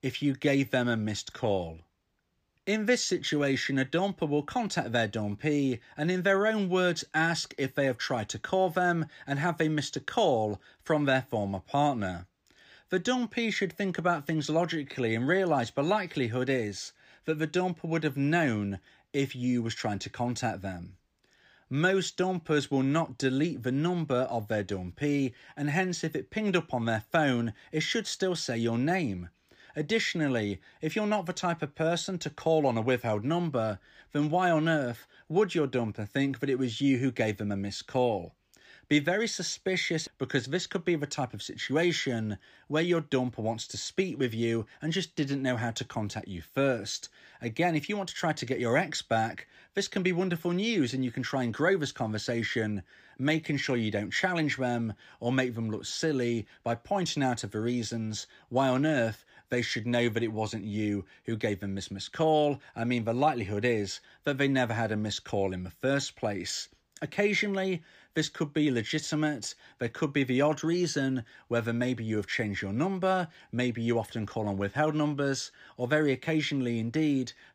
if you gave them a missed call. In this situation, a dumper will contact their dumpy, and in their own words, ask if they have tried to call them and have they missed a call from their former partner. The dumpy should think about things logically and realise the likelihood is that the dumper would have known if you was trying to contact them. Most dumpers will not delete the number of their dumpy, and hence, if it pinged up on their phone, it should still say your name. Additionally, if you're not the type of person to call on a withheld number, then why on earth would your dumper think that it was you who gave them a missed call? Be very suspicious because this could be the type of situation where your dumper wants to speak with you and just didn't know how to contact you first. Again, if you want to try to get your ex back, this can be wonderful news and you can try and grow this conversation, making sure you don't challenge them or make them look silly by pointing out of the reasons why on earth they should know that it wasn't you who gave them this miss call. I mean, the likelihood is that they never had a miss call in the first place. Occasionally, this could be legitimate. There could be the odd reason whether maybe you have changed your number, maybe you often call on withheld numbers, or very occasionally indeed,